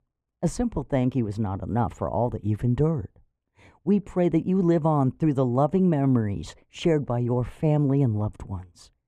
A simple thank you is not enough for all that you've endured. We pray that you live on through the loving memories shared by your family and loved ones.